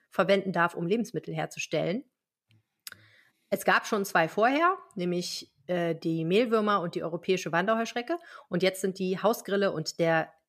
verwenden darf, um lebensmittel herzustellen. es gab schon zwei vorher, nämlich äh, die mehlwürmer und die europäische wanderheuschrecke, und jetzt sind die hausgrille und der äh,